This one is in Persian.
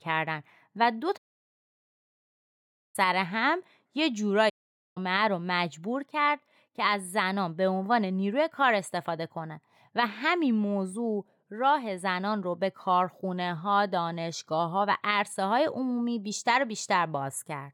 و دو تا سر هم یه جورای جامعه رو مجبور کرد که از زنان به عنوان نیروی کار استفاده کنند و همین موضوع راه زنان رو به کارخونه ها، دانشگاه ها و عرصه های عمومی بیشتر و بیشتر باز